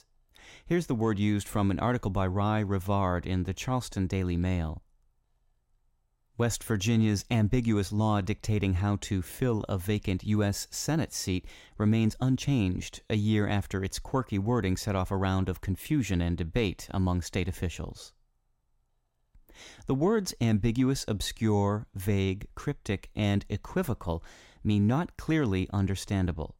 Here's the word used from an article by Rye Rivard in the Charleston Daily Mail. West Virginia's ambiguous law dictating how to fill a vacant U.S. Senate seat remains unchanged a year after its quirky wording set off a round of confusion and debate among state officials. The words ambiguous, obscure, vague, cryptic, and equivocal mean not clearly understandable